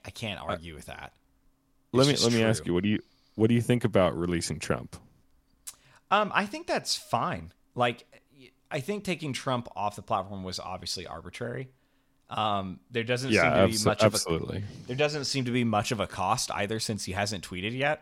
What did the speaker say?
I can't argue uh, with that. It's let me, let me true. ask you. What do you, what do you think about releasing Trump? Um, I think that's fine. Like. I think taking Trump off the platform was obviously arbitrary. Um, there doesn't yeah, seem to be abso- much of a, there doesn't seem to be much of a cost either since he hasn't tweeted yet.